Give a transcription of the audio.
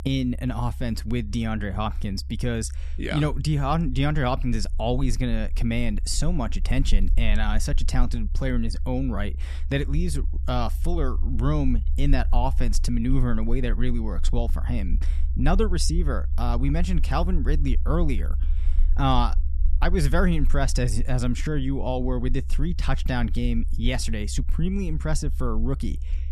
in an offense with DeAndre Hopkins because, yeah. you know, De- DeAndre Hopkins is always going to command so much attention and uh, such a talented player in his own right that it leaves uh, fuller room in that offense to maneuver in a way that really works well for him. Another receiver, uh, we mentioned Calvin Ridley earlier. Uh, I was very impressed as, as I'm sure you all were with the three touchdown game yesterday. Supremely impressive for a rookie.